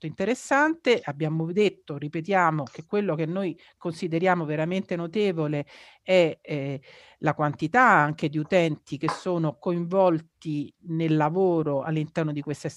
interessante. Abbiamo detto, ripetiamo, che quello che noi consideriamo veramente notevole è. Eh, la quantità anche di utenti che sono coinvolti nel lavoro all'interno di questa